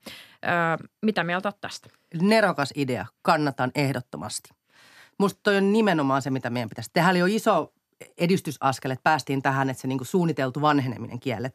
Mitä mieltä on tästä? Nerokas idea. Kannatan ehdottomasti. Musta tuo on nimenomaan se, mitä meidän pitäisi. Tehän oli jo iso edistysaskeleet päästiin tähän, että se niin suunniteltu vanheneminen